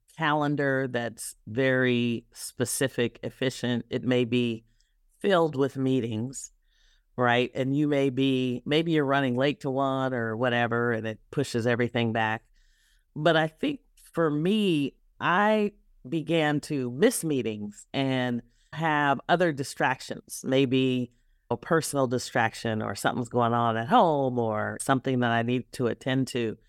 calendar that's very specific, efficient. It may be filled with meetings, right? And you may be maybe you're running late to one or whatever and it pushes everything back. But I think for me, I began to miss meetings and have other distractions, maybe a personal distraction or something's going on at home or something that I need to attend to.